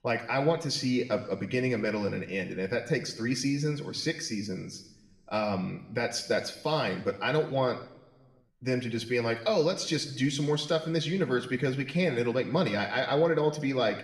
Like, I want to see a, a beginning, a middle, and an end. And if that takes three seasons or six seasons, um, that's that's fine. But I don't want them to just being like, oh, let's just do some more stuff in this universe because we can and it'll make money. I, I I want it all to be like,